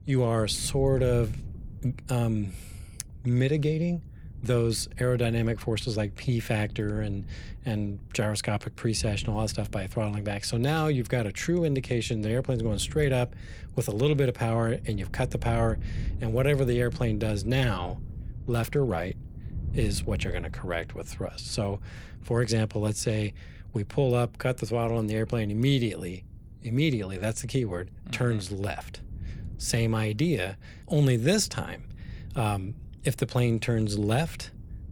you are sort of um, mitigating those aerodynamic forces like P factor and, and gyroscopic precession, all that stuff by throttling back. So now you've got a true indication the airplane's going straight up with a little bit of power and you've cut the power. And whatever the airplane does now, left or right, is what you're gonna correct with thrust. So, for example, let's say we pull up, cut the throttle on the airplane immediately immediately that's the keyword. word turns mm-hmm. left same idea only this time um, if the plane turns left